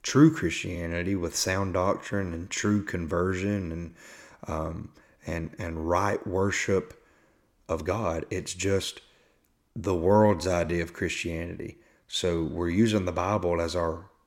true christianity with sound doctrine and true conversion and um, and and right worship of god it's just the world's idea of christianity so we're using the bible as our